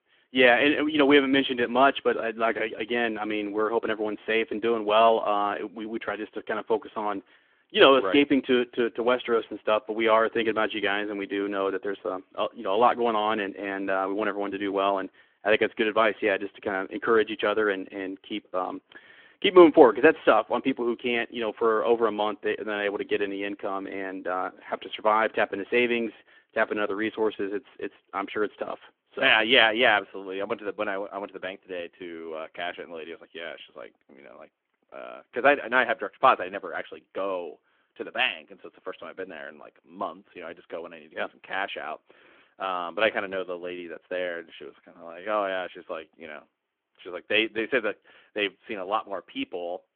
yeah. And, you know, we haven't mentioned it much, but like, again, I mean, we're hoping everyone's safe and doing well. Uh, we, we try just to kind of focus on, you know, escaping right. to, to to Westeros and stuff, but we are thinking about you guys, and we do know that there's a, a you know a lot going on, and and uh, we want everyone to do well, and I think that's good advice, yeah, just to kind of encourage each other and and keep um, keep moving forward because that's tough on people who can't you know for over a month they're not able to get any income and uh, have to survive, tap into savings, tap into other resources. It's it's I'm sure it's tough. So yeah, uh, yeah, yeah, absolutely. I went to the when I, w- I went to the bank today to uh, cash it, and the lady was like, yeah, she's like, I you mean, know, like. Because uh, I and I have direct deposit, I never actually go to the bank, and so it's the first time I've been there in like months. You know, I just go when I need to yeah. get some cash out. Um, but I kind of know the lady that's there, and she was kind of like, "Oh yeah," she's like, you know, she's like they they say that they've seen a lot more people